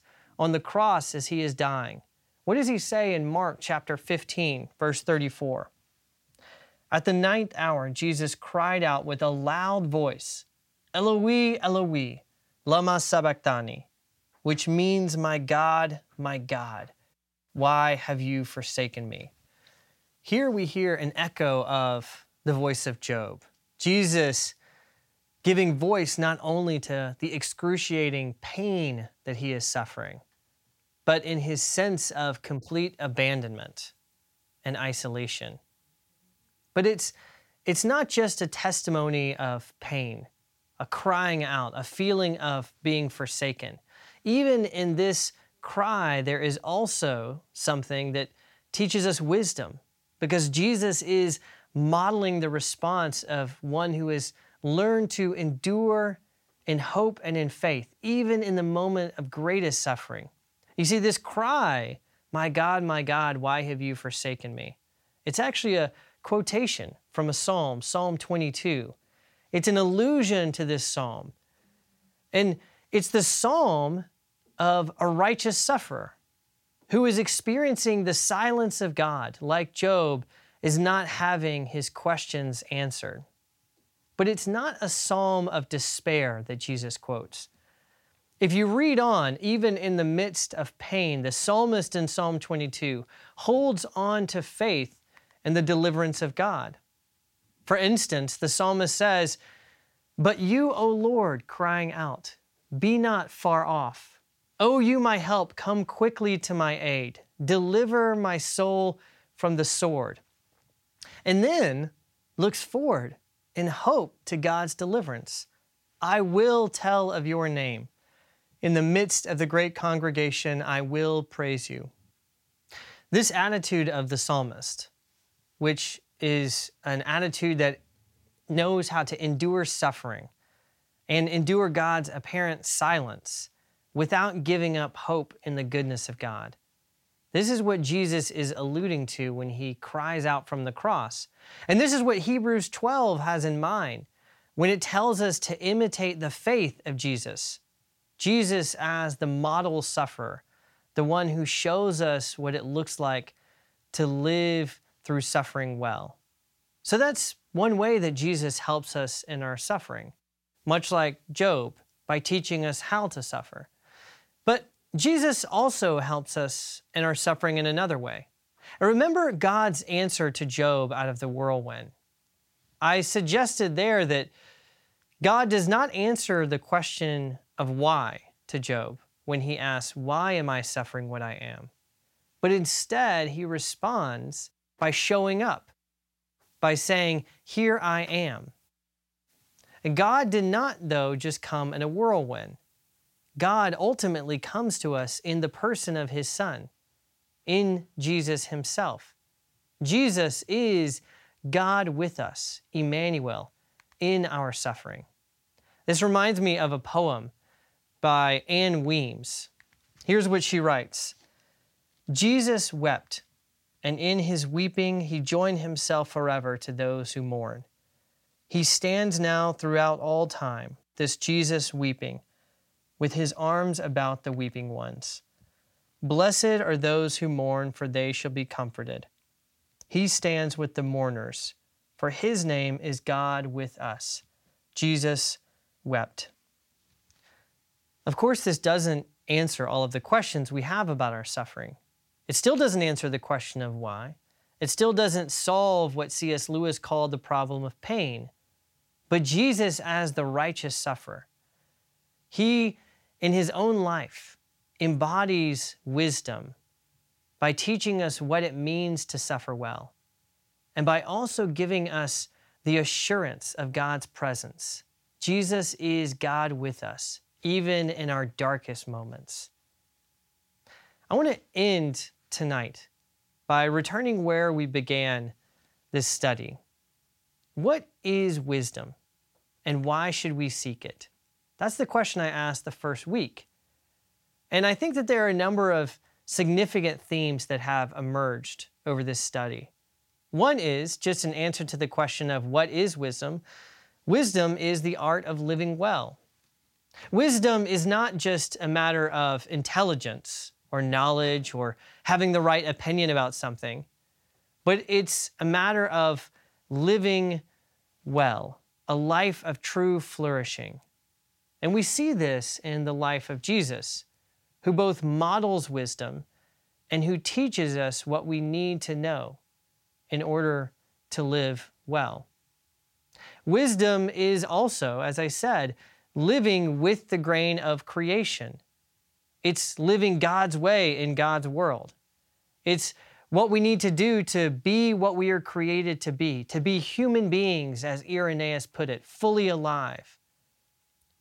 on the cross as he is dying what does he say in mark chapter 15 verse 34 at the ninth hour jesus cried out with a loud voice Eloi Eloi lama sabachthani which means my god my god why have you forsaken me here we hear an echo of the voice of job jesus giving voice not only to the excruciating pain that he is suffering but in his sense of complete abandonment and isolation but it's it's not just a testimony of pain a crying out, a feeling of being forsaken. Even in this cry, there is also something that teaches us wisdom, because Jesus is modeling the response of one who has learned to endure in hope and in faith, even in the moment of greatest suffering. You see, this cry, My God, my God, why have you forsaken me? It's actually a quotation from a psalm, Psalm 22. It's an allusion to this psalm. And it's the psalm of a righteous sufferer who is experiencing the silence of God, like Job is not having his questions answered. But it's not a psalm of despair that Jesus quotes. If you read on, even in the midst of pain, the psalmist in Psalm 22 holds on to faith and the deliverance of God. For instance, the psalmist says, But you, O Lord, crying out, be not far off. O you, my help, come quickly to my aid. Deliver my soul from the sword. And then looks forward in hope to God's deliverance. I will tell of your name. In the midst of the great congregation, I will praise you. This attitude of the psalmist, which is an attitude that knows how to endure suffering and endure God's apparent silence without giving up hope in the goodness of God. This is what Jesus is alluding to when he cries out from the cross. And this is what Hebrews 12 has in mind when it tells us to imitate the faith of Jesus Jesus as the model sufferer, the one who shows us what it looks like to live. Through suffering well. So that's one way that Jesus helps us in our suffering, much like Job, by teaching us how to suffer. But Jesus also helps us in our suffering in another way. I remember God's answer to Job out of the whirlwind. I suggested there that God does not answer the question of why to Job when he asks, Why am I suffering what I am? But instead, he responds, by showing up, by saying, "Here I am," and God did not, though, just come in a whirlwind. God ultimately comes to us in the person of His Son, in Jesus Himself. Jesus is God with us, Emmanuel, in our suffering. This reminds me of a poem by Anne Weems. Here's what she writes: Jesus wept. And in his weeping, he joined himself forever to those who mourn. He stands now throughout all time, this Jesus weeping, with his arms about the weeping ones. Blessed are those who mourn, for they shall be comforted. He stands with the mourners, for his name is God with us. Jesus wept. Of course, this doesn't answer all of the questions we have about our suffering. It still doesn't answer the question of why. It still doesn't solve what C.S. Lewis called the problem of pain. But Jesus, as the righteous sufferer, he, in his own life, embodies wisdom by teaching us what it means to suffer well and by also giving us the assurance of God's presence. Jesus is God with us, even in our darkest moments. I want to end. Tonight, by returning where we began this study. What is wisdom and why should we seek it? That's the question I asked the first week. And I think that there are a number of significant themes that have emerged over this study. One is just an answer to the question of what is wisdom wisdom is the art of living well. Wisdom is not just a matter of intelligence. Or knowledge, or having the right opinion about something. But it's a matter of living well, a life of true flourishing. And we see this in the life of Jesus, who both models wisdom and who teaches us what we need to know in order to live well. Wisdom is also, as I said, living with the grain of creation. It's living God's way in God's world. It's what we need to do to be what we are created to be, to be human beings, as Irenaeus put it, fully alive.